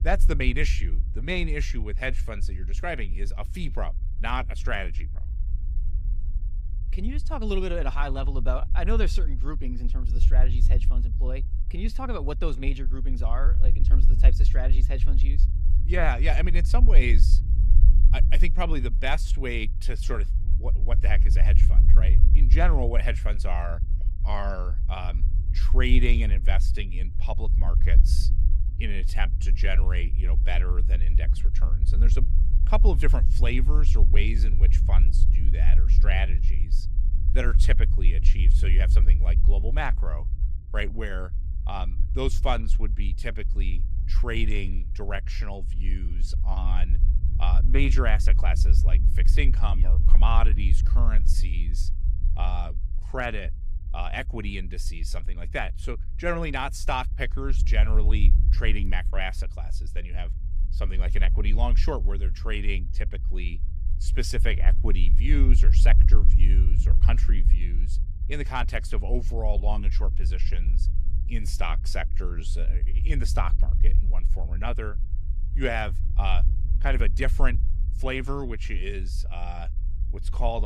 that's the main issue the main issue with hedge funds that you're describing is a fee prop not a strategy prop can you just talk a little bit at a high level about i know there's certain groupings in terms of the strategies hedge funds employ can you just talk about what those major groupings are like in terms of the types of strategies hedge funds use yeah yeah i mean in some ways I think probably the best way to sort of th- what what the heck is a hedge fund, right? In general, what hedge funds are, are um, trading and investing in public markets in an attempt to generate you know better than index returns. And there's a couple of different flavors or ways in which funds do that, or strategies that are typically achieved. So you have something like global macro, right, where um, those funds would be typically trading directional views on. Uh, major asset classes like fixed income or commodities, currencies, uh, credit, uh, equity indices, something like that. So, generally not stock pickers, generally trading macro asset classes. Then you have something like an equity long short where they're trading typically specific equity views or sector views or country views in the context of overall long and short positions in stock sectors, uh, in the stock market in one form or another. You have uh, Kind of a different flavor, which is uh, what's called